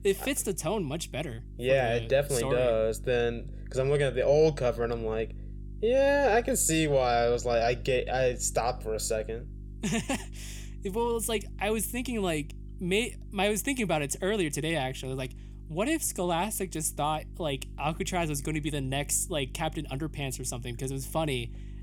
It fits the tone much better. Yeah, the, it definitely sorry. does. Then, because I'm looking at the old cover and I'm like, yeah, I can see why I was like, I get, I stopped for a second. well, it's like I was thinking like may. I was thinking about it earlier today actually. Like, what if Scholastic just thought like Alcatraz was going to be the next like Captain Underpants or something because it was funny,